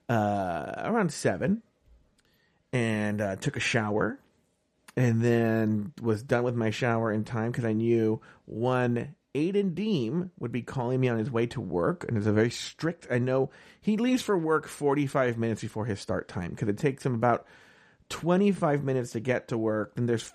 uh, around seven and uh, took a shower and then was done with my shower in time because I knew one Aiden Deem would be calling me on his way to work and it's a very strict. I know he leaves for work 45 minutes before his start time because it takes him about twenty five minutes to get to work, then there's